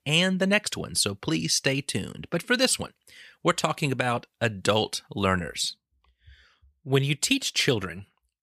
and the next one, so please stay tuned. But for this one, we're talking about adult learners. When you teach children,